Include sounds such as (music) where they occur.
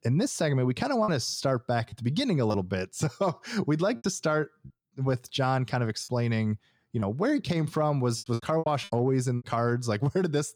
in this segment we kind of want to start back at the beginning a little bit so (laughs) we'd like to start with John kind of explaining, you know, where he came from was was car wash always in the cards? Like, where did this